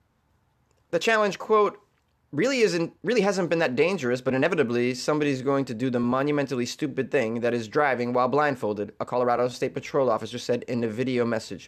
challenge, quote. Really, isn't, really hasn't been that dangerous, but inevitably somebody's going to do the monumentally stupid thing that is driving while blindfolded, a Colorado State Patrol officer said in a video message.